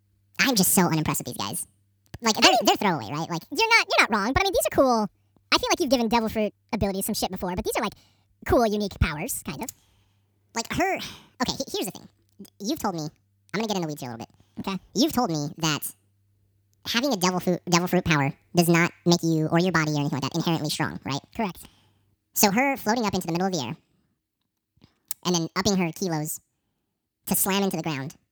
I'm just so unimpressed with these guys. Like they're I mean, they throwaway, right? Like You're not you're not wrong, but I mean these are cool. I feel like you've given devil fruit abilities some shit before, but these are like cool unique powers, kind of. Like her Okay, he, here's the thing. You've told me I'm going to get in the weeds here a little bit. Okay. You've told me that having a devil fruit devil fruit power does not make you or your body or anything like that inherently strong, right? Correct. So, her floating up into the middle of the air and then upping her kilos to slam into the ground,